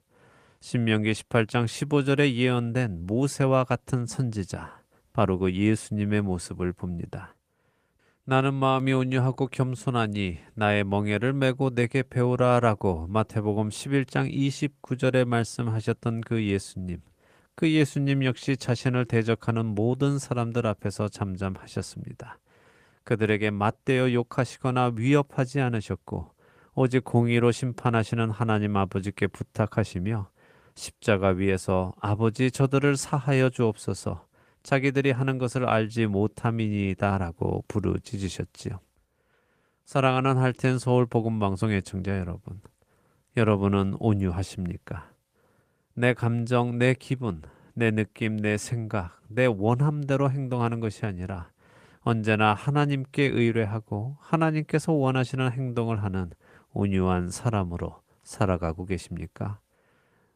신명기 18장 15절에 예언된 모세와 같은 선지자 바로 그 예수님의 모습을 봅니다. 나는 마음이 온유하고 겸손하니 나의 멍해를 메고 내게 배우라 라고 마태복음 11장 29절에 말씀하셨던 그 예수님 그 예수님 역시 자신을 대적하는 모든 사람들 앞에서 잠잠하셨습니다. 그들에게 맞대어 욕하시거나 위협하지 않으셨고 오직 공의로 심판하시는 하나님 아버지께 부탁하시며 십자가 위에서 아버지 저들을 사하여 주옵소서 자기들이 하는 것을 알지 못하 민이다라고 부르짖으셨지요. 사랑하는 할텐 서울 복음방송의 청자 여러분, 여러분은 온유하십니까? 내 감정, 내 기분, 내 느낌, 내 생각, 내 원함대로 행동하는 것이 아니라 언제나 하나님께 의뢰하고 하나님께서 원하시는 행동을 하는 온유한 사람으로 살아가고 계십니까?